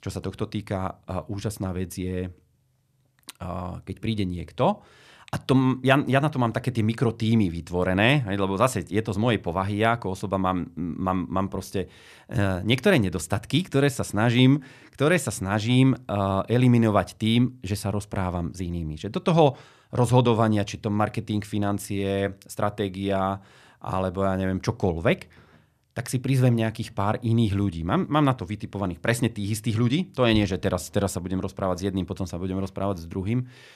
čo sa tohto týka, a úžasná vec je, a keď príde niekto, a to, ja, ja na to mám také tie mikro týmy vytvorené, hej, lebo zase je to z mojej povahy, ja ako osoba mám, mám, mám proste niektoré nedostatky, ktoré sa, snažím, ktoré sa snažím eliminovať tým, že sa rozprávam s inými. Že do toho rozhodovania, či to marketing, financie, stratégia, alebo ja neviem, čokoľvek, tak si prizvem nejakých pár iných ľudí. Mám, mám na to vytipovaných presne tých istých ľudí. To je nie, že teraz, teraz sa budem rozprávať s jedným, potom sa budem rozprávať s druhým